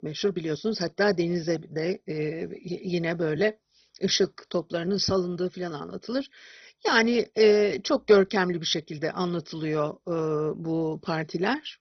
meşhur biliyorsunuz hatta Denizde de e, yine böyle. Işık toplarının salındığı filan anlatılır. Yani e, çok görkemli bir şekilde anlatılıyor e, bu partiler.